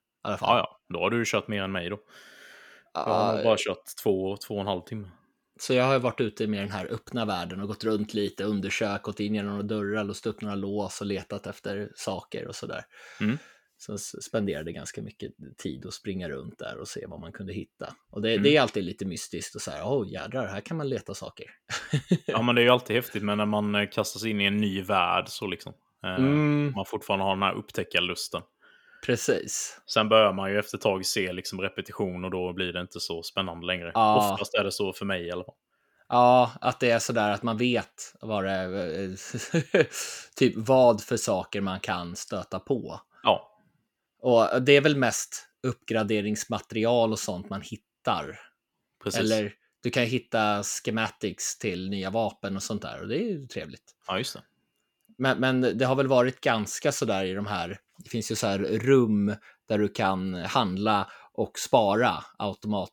Ja, ah, ja, då har du kört mer än mig då. Jag ah, har bara kört två två och en halv timme. Så jag har varit ute med den här öppna världen och gått runt lite, undersökt, gått in genom några dörrar, låst upp några lås och letat efter saker och sådär. Mm. Sen spenderade ganska mycket tid att springa runt där och se vad man kunde hitta. Och det, mm. det är alltid lite mystiskt och så här, oh, jädrar, här kan man leta saker. ja, men det är ju alltid häftigt men när man kastas in i en ny värld, så liksom. Mm. Man fortfarande har den här upptäckarlusten. Precis. Sen börjar man ju efter ett tag se liksom, repetition och då blir det inte så spännande längre. Ja. Oftast är det så för mig i alla fall. Ja, att det är så där att man vet vad det är, typ vad för saker man kan stöta på. Och Det är väl mest uppgraderingsmaterial och sånt man hittar? Precis. Eller Du kan hitta schematics till nya vapen och sånt där och det är ju trevligt. Ja, just det. Men, men det har väl varit ganska sådär i de här, det finns ju så här rum där du kan handla och spara,